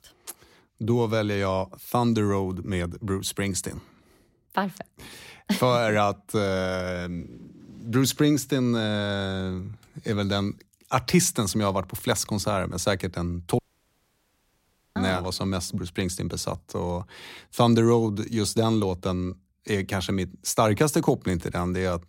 Då väljer jag Thunder Road med Bruce Springsteen. Varför? För att eh, Bruce Springsteen eh, är väl den artisten som jag har varit på flest konserter med, säkert en Eh, ah. När jag var som mest Bruce Springsteen besatt. Och Thunder Road, just den låten. Är kanske min starkaste koppling till den det är att